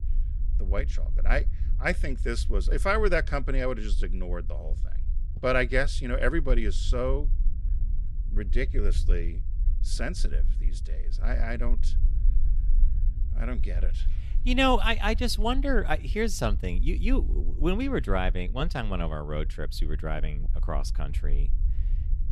the white chocolate. I I think this was if I were that company, I would have just ignored the whole thing. But I guess you know everybody is so ridiculously sensitive these days. I, I don't I don't get it. You know I, I just wonder. I, here's something. You you when we were driving one time one of our road trips, you we were driving across country.